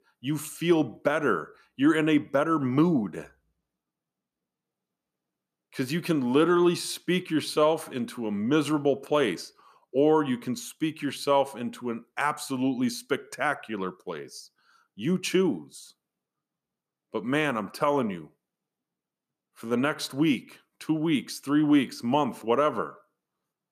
You feel better. You're in a better mood. Because you can literally speak yourself into a miserable place, or you can speak yourself into an absolutely spectacular place. You choose. But man, I'm telling you for the next week, two weeks, three weeks, month, whatever,